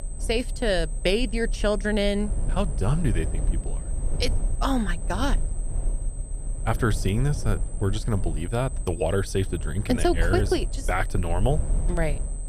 safe to bathe your children in. How dumb do they think people are? It's Oh my God. After seeing this, that uh, we're just going to believe that, that? The water's safe to drink and, and the so air quickly, is just, back to normal? Right.